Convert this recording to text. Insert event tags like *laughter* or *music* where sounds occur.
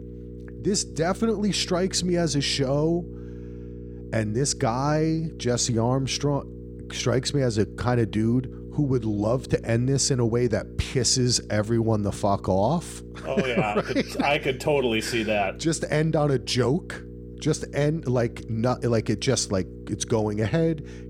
this definitely strikes me as a show. And this guy, Jesse Armstrong, strikes me as a kind of dude. Who would love to end this in a way that pisses everyone the fuck off? Oh yeah, *laughs* right? I, could, I could totally see that. Just end on a joke. Just end like not like it. Just like it's going ahead.